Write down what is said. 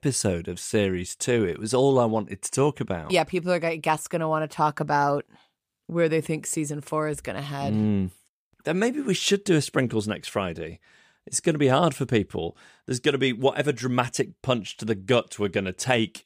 of series two, it was all I wanted to talk about. Yeah, people are guests going to want to talk about where they think season four is going to head. Mm. Then maybe we should do a sprinkles next Friday. It's gonna be hard for people. There's gonna be whatever dramatic punch to the gut we're gonna take